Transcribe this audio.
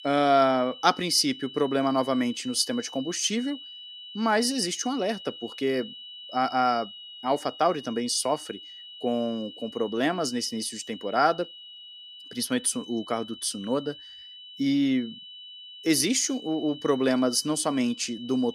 a princípio, problema novamente no sistema de combustível, mas existe um alerta, porque a, a Alpha Tauri também sofre com, com problemas nesse início de temporada, principalmente o carro do Tsunoda. E existe o, o problema não somente do